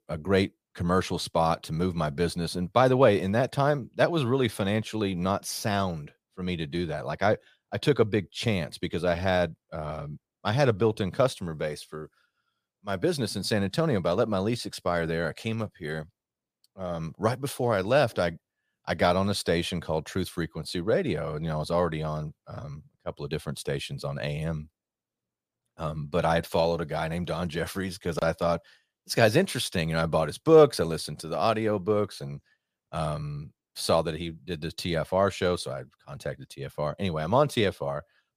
a great commercial spot to move my business. And by the way, in that time, that was really financially not sound for me to do that. Like I I took a big chance because I had um, I had a built-in customer base for my business in San Antonio, but I let my lease expire there. I came up here um right before I left I i got on a station called truth frequency radio and you know i was already on um, a couple of different stations on am um, but i had followed a guy named don jeffries because i thought this guy's interesting you know i bought his books i listened to the audio books and um saw that he did the tfr show so i contacted tfr anyway i'm on tfr